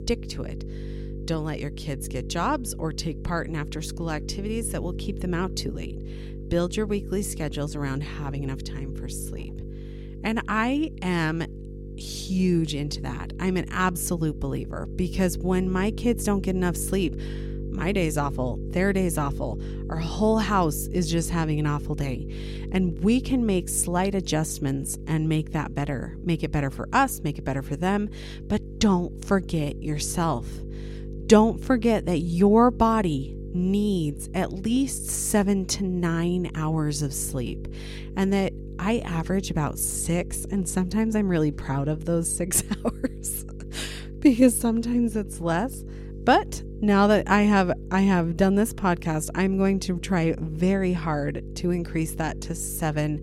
to it. Don't let your kids get jobs or take part in after school activities that will keep them out too late. Build your weekly schedules around having enough time for sleep. And I am huge into that. I'm an absolute believer because when my kids don't get enough sleep, my day's awful. Their day's awful. Our whole house is just having an awful day. And we can make slight adjustments and make that better, make it better for us, make it better for them. But don't forget yourself. Don't forget that your body needs at least seven to nine hours of sleep. And that I average about six. And sometimes I'm really proud of those six hours because sometimes it's less. But now that I have I have done this podcast I'm going to try very hard to increase that to 7